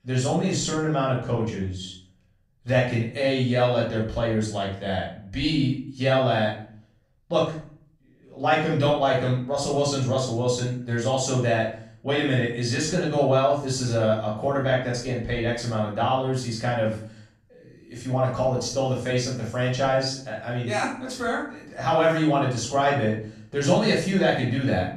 there's only a certain amount of coaches that can A, yell at their players like that, B, yell at, look, like them, don't like them. Russell Wilson's Russell Wilson. There's also that, wait a minute, is this going to go well? This is a, a quarterback that's getting paid X amount of dollars. He's kind of, if you want to call it still the face of the franchise. I mean, yeah, that's fair. However you want to describe it, there's only a few that can do that.